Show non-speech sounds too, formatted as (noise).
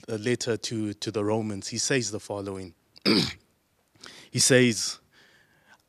uh, a letter to, to the Romans, he says the following (clears throat) He says,